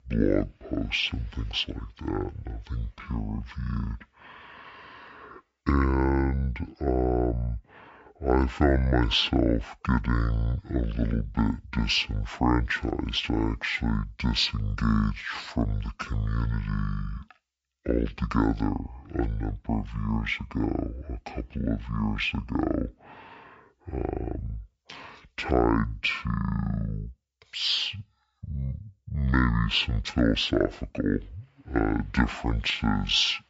blog posts and things like that. Nothing peer reviewed. And um, I found myself getting a little bit disenfranchised. I actually disengaged from the community altogether a number of years ago, a couple of years ago, um, tied to maybe some philosophical uh, differences